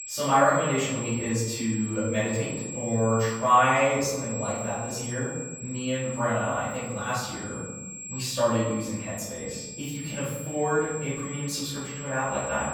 So, my recommendation of the week is to meditate or try something like that this year. Me and Brenna, I think last year, we started using Headspace. If you can afford a premium subscription to an app like that,